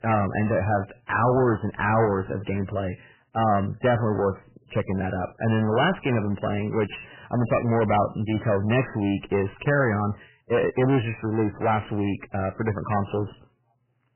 um, and to have hours and hours of gameplay, um, definitely worth checking that up. And then the last game I've been playing, which I'm going to talk more about in detail next week, is Carry On. It, it was just released last week uh, for different consoles.